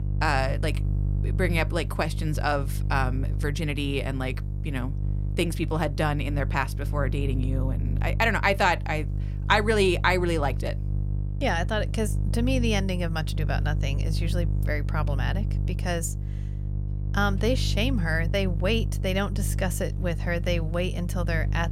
uh, like bringing up like questions of um virginity and like you know things people had done in their past before dating you. And I I don't know. I thought I I really I really liked it. Yeah, I thought because to me, the ending of Much Ado About Nothing is usually very problematic because um, they shame her. They wait. They don't discuss it with her. They wait until they're at